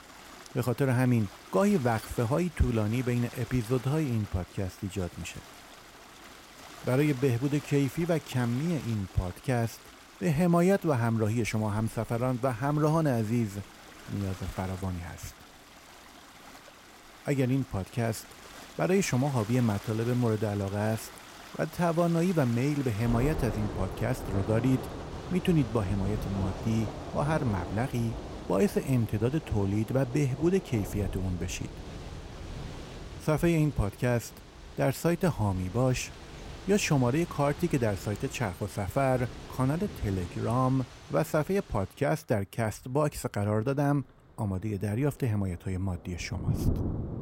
به خاطر همین گاهی وقفه های طولانی بین اپیزودهای این پادکست ایجاد میشه. برای بهبود کیفی و کمی این پادکست به حمایت و همراهی شما همسفران و همراهان عزیز نیاز فراوانی هست. اگر این پادکست برای شما حاوی مطالب مورد علاقه است و توانایی و میل به حمایت از این پادکست را دارید، میتونید با حمایت مادی با هر مبلغی باعث امتداد تولید و بهبود کیفیت اون بشید. صفحه این پادکست در سایت هامی باش، یا شماره کارتی که در سایت چرخ و سفر، کانال تلگرام و صفحه پادکست در کست باکس قرار دادم آماده دریافت حمایت های مادی شماست.